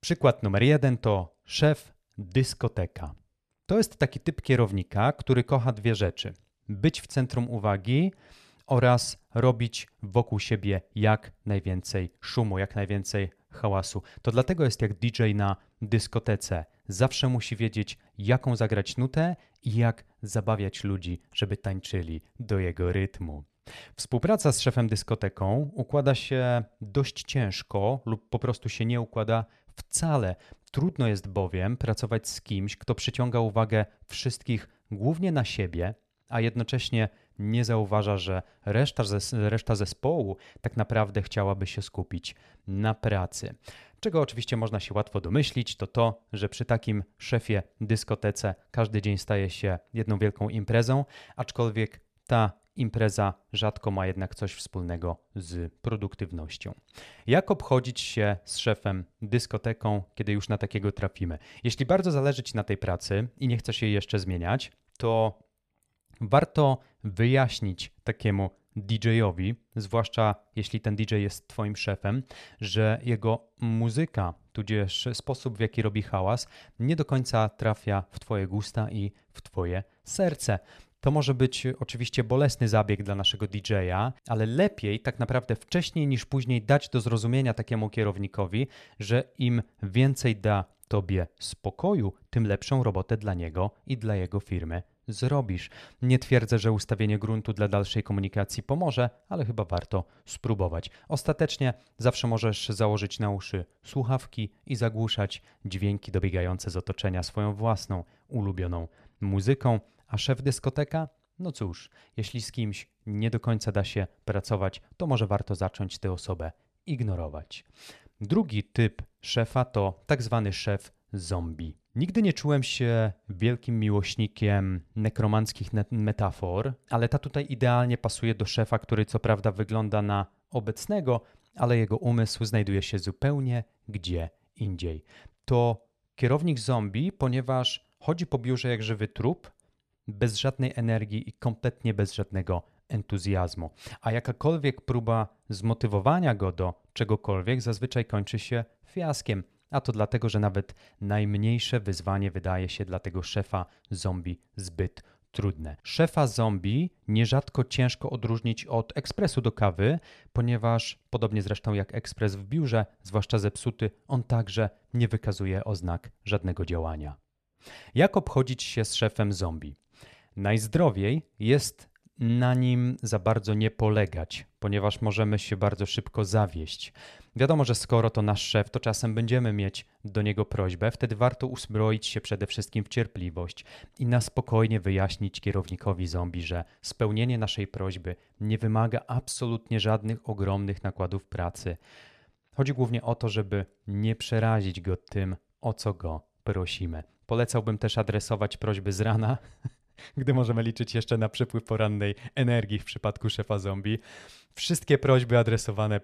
Przykład numer jeden to szef dyskoteka. To jest taki typ kierownika, który kocha dwie rzeczy. Być w centrum uwagi oraz robić wokół siebie jak najwięcej szumu, jak najwięcej hałasu. To dlatego jest jak DJ na dyskotece. Zawsze musi wiedzieć, jaką zagrać nutę i jak zabawiać ludzi, żeby tańczyli do jego rytmu. Współpraca z szefem dyskoteką układa się dość ciężko, lub po prostu się nie układa wcale. Trudno jest bowiem pracować z kimś, kto przyciąga uwagę wszystkich głównie na siebie a jednocześnie nie zauważa, że reszta zespołu tak naprawdę chciałaby się skupić na pracy. Czego oczywiście można się łatwo domyślić, to to, że przy takim szefie dyskotece każdy dzień staje się jedną wielką imprezą, aczkolwiek ta impreza rzadko ma jednak coś wspólnego z produktywnością. Jak obchodzić się z szefem dyskoteką, kiedy już na takiego trafimy? Jeśli bardzo zależy ci na tej pracy i nie chcesz jej jeszcze zmieniać, to... Warto wyjaśnić takiemu DJowi, zwłaszcza jeśli ten DJ jest Twoim szefem, że jego muzyka tudzież sposób, w jaki robi hałas, nie do końca trafia w Twoje gusta i w Twoje serce. To może być oczywiście bolesny zabieg dla naszego DJ-a, ale lepiej tak naprawdę wcześniej niż później dać do zrozumienia takiemu kierownikowi, że im więcej da Tobie spokoju, tym lepszą robotę dla niego i dla jego firmy. Zrobisz. Nie twierdzę, że ustawienie gruntu dla dalszej komunikacji pomoże, ale chyba warto spróbować. Ostatecznie zawsze możesz założyć na uszy słuchawki i zagłuszać dźwięki dobiegające z otoczenia swoją własną, ulubioną muzyką. A szef dyskoteka? No cóż, jeśli z kimś nie do końca da się pracować, to może warto zacząć tę osobę ignorować. Drugi typ szefa to tak zwany szef zombie. Nigdy nie czułem się wielkim miłośnikiem nekromanckich metafor, ale ta tutaj idealnie pasuje do szefa, który co prawda wygląda na obecnego, ale jego umysł znajduje się zupełnie gdzie indziej. To kierownik zombie, ponieważ chodzi po biurze jak żywy trup bez żadnej energii i kompletnie bez żadnego entuzjazmu. A jakakolwiek próba zmotywowania go do czegokolwiek zazwyczaj kończy się fiaskiem. A to dlatego, że nawet najmniejsze wyzwanie wydaje się dla tego szefa zombie zbyt trudne. Szefa zombie nierzadko ciężko odróżnić od ekspresu do kawy, ponieważ podobnie zresztą jak ekspres w biurze, zwłaszcza zepsuty, on także nie wykazuje oznak żadnego działania. Jak obchodzić się z szefem zombie? Najzdrowiej jest na nim za bardzo nie polegać. Ponieważ możemy się bardzo szybko zawieść. Wiadomo, że skoro to nasz szef, to czasem będziemy mieć do niego prośbę, wtedy warto usbroić się przede wszystkim w cierpliwość i na spokojnie wyjaśnić kierownikowi zombie, że spełnienie naszej prośby nie wymaga absolutnie żadnych ogromnych nakładów pracy. Chodzi głównie o to, żeby nie przerazić go tym, o co go prosimy. Polecałbym też adresować prośby z rana, gdy możemy liczyć jeszcze na przepływ porannej energii w przypadku szefa zombie. Wszystkie prośby adresowane